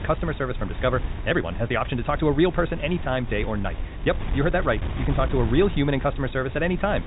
customer service from Discover, everyone has the option to talk to a real person anytime, day or night. Yep, you heard that right you can talk to a real human in customer service at any time